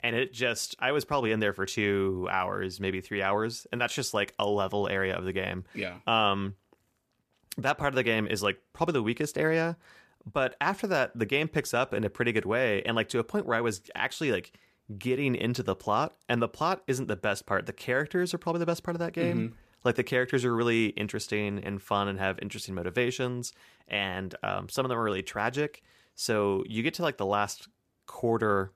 and it just I was probably in there for 2 hours maybe 3 hours and that's just like a level area of the game. Yeah. Um that part of the game is like probably the weakest area but after that the game picks up in a pretty good way and like to a point where I was actually like getting into the plot and the plot isn't the best part the characters are probably the best part of that game. Mm-hmm. Like the characters are really interesting and fun and have interesting motivations, and um, some of them are really tragic. So, you get to like the last quarter,